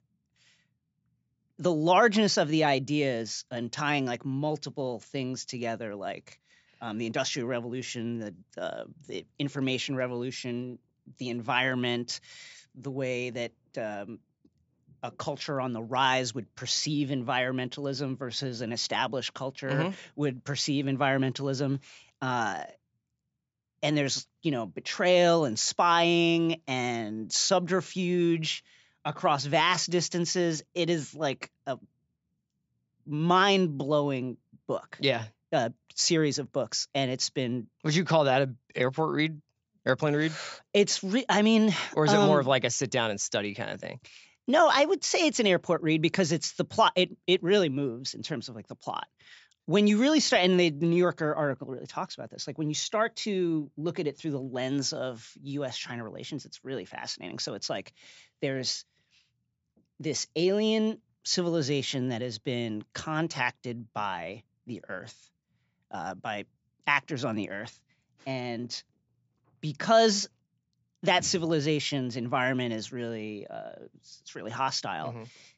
the largeness of the ideas and tying like multiple things together, like um, the Industrial Revolution, the uh, the information revolution, the environment, the way that um, a culture on the rise would perceive environmentalism versus an established culture mm-hmm. would perceive environmentalism, uh, and there's you know betrayal and spying and subterfuge across vast distances. It is like a mind blowing book, yeah. A series of books, and it's been. Would you call that a airport read, airplane read? It's. Re- I mean, or is it um, more of like a sit down and study kind of thing? No, I would say it's an airport read because it's the plot. It it really moves in terms of like the plot when you really start. And the New Yorker article really talks about this. Like when you start to look at it through the lens of U.S. China relations, it's really fascinating. So it's like there's this alien civilization that has been contacted by the Earth uh, by actors on the Earth, and because. That civilization's environment is really uh, it's really hostile.